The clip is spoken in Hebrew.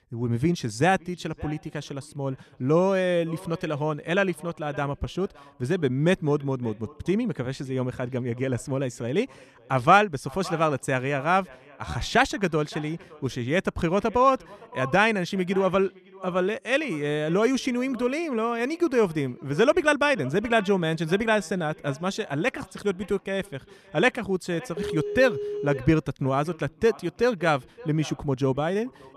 הוא מבין שזה העתיד של הפוליטיקה של השמאל, לא uh, לפנות אל ההון, אלא לפנות לאדם הפשוט, וזה באמת מאוד מאוד מאוד אופטימי, מקווה שזה יום אחד גם יגיע לשמאל הישראלי. אבל בסופו של דבר, לצערי הרב, החשש הגדול שלי הוא שיהיה את הבחירות הבאות, עדיין אנשים יגידו, אבל... אבל אלי, לא היו שינויים גדולים, לא, היה ניגודי עובדים. וזה לא בגלל ביידן, זה בגלל ג'ו מנצ'ן, זה בגלל הסנאט. אז מה שהלקח צריך להיות בדיוק ההפך. הלקח הוא שצריך יותר להגביר את התנועה הזאת, לתת יותר גב למישהו כמו ג'ו ביידן.